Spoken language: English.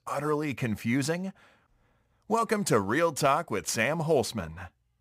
utterly confusing welcome to real talk with sam holzman